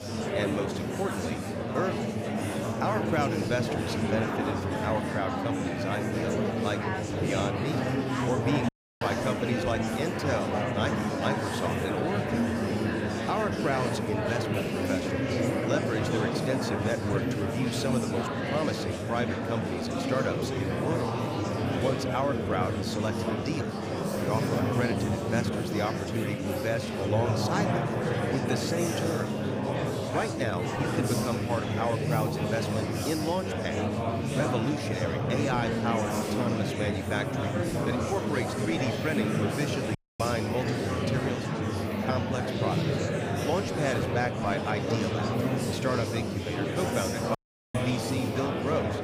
and most importantly, early. Our crowd investors have benefited from our crowd companies IPOing, like Beyond Meat, or being by companies like Intel, Nike, Microsoft, and Oracle. Our crowd's investment professionals leverage their extensive network to review some of the most promising private companies and startups in the world. Once our crowd has selected a deal, they offer accredited investors the opportunity to invest alongside them with the same terms. Right now, you can become part of our crowd's investment in Launchpad, revolutionary AI powered autonomous manufacturing that incorporates 3D printing to efficiently combine multiple materials into complex products. Launchpad is backed by IdeaLab, the startup incubator co-founded by famed VC Bill Gross